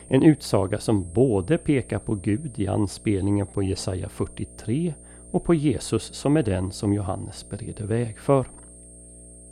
En utsaga som både pekar på Gud i anspelningen på Jesaja 43 och på Jesus som är den som Johannes bereder väg för.